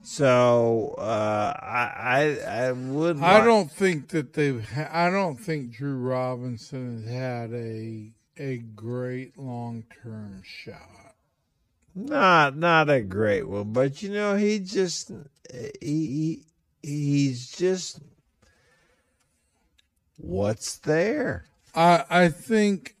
So, uh, I, I would. I want... don't think that they. I don't think Drew Robinson has had a, a great long term shot. Not not a great one, but you know, he just he, he's just what's there. I, I think